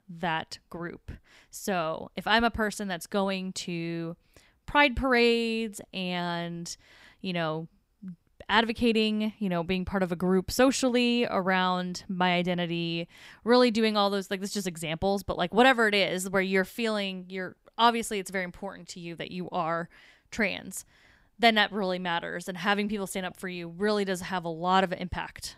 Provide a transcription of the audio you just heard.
that group. So, if I'm a person that's going to pride parades and you know advocating, you know being part of a group socially around my identity, really doing all those like this is just examples, but like whatever it is where you're feeling you're obviously it's very important to you that you are trans. Then that really matters. And having people stand up for you really does have a lot of impact